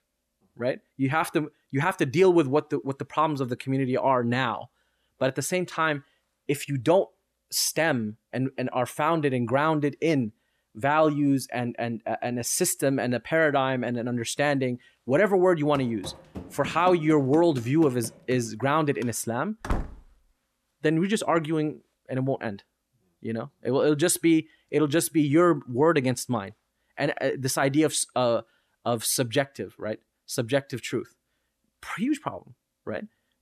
right? You have to you have to deal with what the what the problems of the community are now. But at the same time, if you don't stem and, and are founded and grounded in values and, and and a system and a paradigm and an understanding, whatever word you want to use. For how your worldview of is, is grounded in Islam, then we're just arguing, and it won't end, you know. It will. It'll just be it'll just be your word against mine, and uh, this idea of uh, of subjective right, subjective truth, huge problem, right?